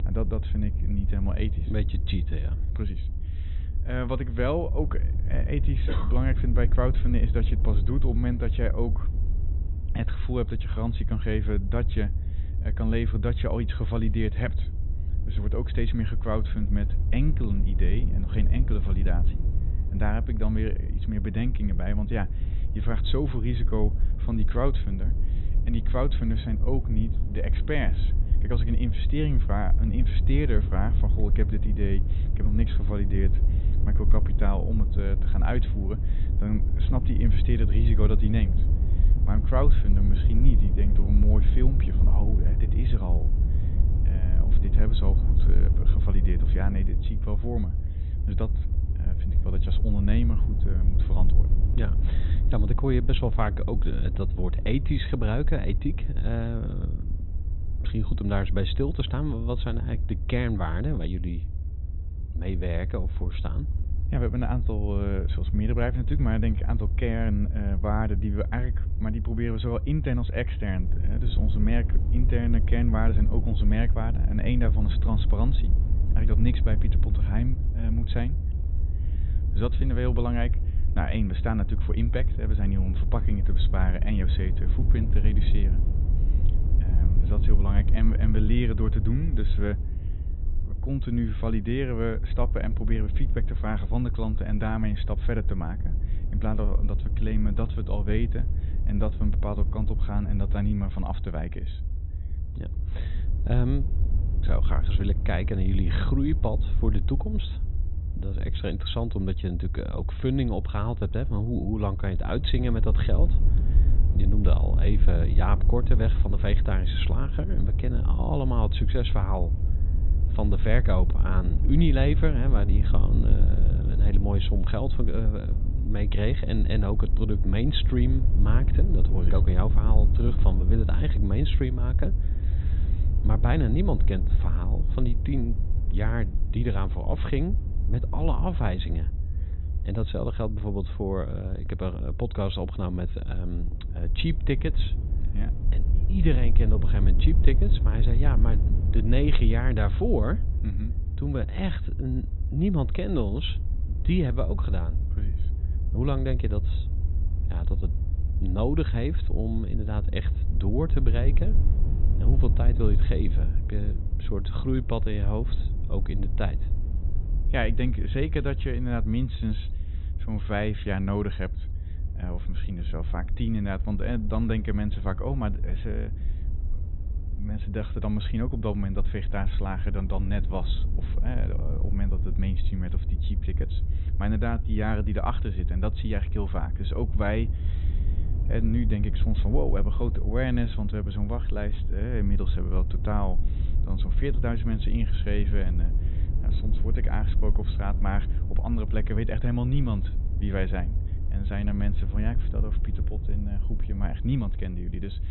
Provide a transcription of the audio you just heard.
Nou, dat, dat vind ik niet helemaal ethisch. Een beetje cheaten, ja. Precies. Uh, wat ik wel ook ethisch belangrijk vind bij crowdfunding... is dat je het pas doet op het moment dat jij ook het gevoel hebt dat je garantie kan geven dat je kan leveren dat je al iets gevalideerd hebt. Dus er wordt ook steeds meer gecrowdfund met enkel een idee en nog geen enkele validatie. En daar heb ik dan weer iets meer bedenkingen bij, want ja, je vraagt zoveel risico van die crowdfunder. en die crowdfunders zijn ook niet de experts. Kijk, als ik een investering vraag, een investeerder vraag van goh, ik heb dit idee, ik heb nog niks gevalideerd, maar ik wil kapitaal om het te gaan uitvoeren, dan snapt die investeerder het risico dat hij neemt. Maar een crowdfunder misschien niet. Die denkt door een mooi filmpje van: oh, hè, dit is er al. Uh, of dit hebben ze al goed uh, gevalideerd. Of ja, nee, dit zie ik wel voor me. Dus dat uh, vind ik wel dat je als ondernemer goed uh, moet verantwoorden. Ja. ja, want ik hoor je best wel vaak ook dat woord ethisch gebruiken, ethiek. Uh, misschien goed om daar eens bij stil te staan. Wat zijn eigenlijk de kernwaarden waar jullie mee werken of voor staan? Ja, we hebben een aantal, zoals meerdere bedrijven natuurlijk, maar denk ik denk een aantal kernwaarden die we eigenlijk, maar die proberen we zowel intern als extern. Te, hè? Dus onze merk interne kernwaarden zijn ook onze merkwaarden. En één daarvan is transparantie. Eigenlijk dat niks bij Pieter Ponterheim eh, moet zijn. Dus dat vinden we heel belangrijk. Nou één, we staan natuurlijk voor impact. Hè? We zijn hier om verpakkingen te besparen en jouw co 2 footprint te reduceren. Um, dus dat is heel belangrijk. En, en we leren door te doen, dus we... We continu valideren we stappen en proberen we feedback te vragen van de klanten. en daarmee een stap verder te maken. In plaats van dat we claimen dat we het al weten. en dat we een bepaalde kant op gaan en dat daar niet meer van af te wijken is. Ja. Um, ik zou graag eens willen kijken naar jullie groeipad voor de toekomst. Dat is extra interessant, omdat je natuurlijk ook funding opgehaald hebt. Hè? Maar hoe, hoe lang kan je het uitzingen met dat geld? Je noemde al even Jaap Korteweg van de Vegetarische Slager. En we kennen allemaal het succesverhaal. Van de verkoop aan Unilever, hè, waar die gewoon uh, een hele mooie som geld van, uh, mee kreeg en, en ook het product mainstream maakte. Dat hoor ik ook in jouw verhaal terug: van we willen het eigenlijk mainstream maken. Maar bijna niemand kent het verhaal van die tien jaar die eraan vooraf ging, met alle afwijzingen. En datzelfde geldt bijvoorbeeld voor: uh, ik heb een podcast opgenomen met um, uh, cheap tickets. Ja. En iedereen kende op een gegeven moment cheap tickets, maar hij zei ja, maar de negen jaar daarvoor, mm-hmm. toen we echt n- niemand kende ons, die hebben we ook gedaan. Precies. Hoe lang denk je dat, ja, dat het nodig heeft om inderdaad echt door te breken? En hoeveel tijd wil je het geven? Heb je een soort groeipad in je hoofd, ook in de tijd? Ja, ik denk zeker dat je inderdaad minstens zo'n vijf jaar nodig hebt. Of misschien dus wel vaak tien inderdaad, want dan denken mensen vaak... oh, maar ze, mensen dachten dan misschien ook op dat moment dat slager dan, dan net was. Of eh, op het moment dat het mainstream werd, of die cheap tickets. Maar inderdaad, die jaren die erachter zitten, en dat zie je eigenlijk heel vaak. Dus ook wij, eh, nu denk ik soms van wow, we hebben grote awareness, want we hebben zo'n wachtlijst. Eh, inmiddels hebben we wel totaal dan zo'n 40.000 mensen ingeschreven. En eh, nou, soms word ik aangesproken op straat, maar op andere plekken weet echt helemaal niemand wie wij zijn. En zijn er mensen van, ja, ik vertelde over Pieter Pot in een groepje, maar echt niemand kende jullie. Dus